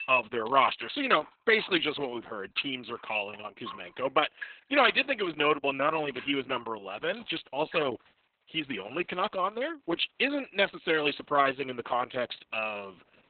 of their roster. So, you know, basically just what we've heard teams are calling on Kuzmenko. But, you know, I did think it was notable not only that he was number 11, just also he's the only Canuck on there, which isn't necessarily surprising in the context of.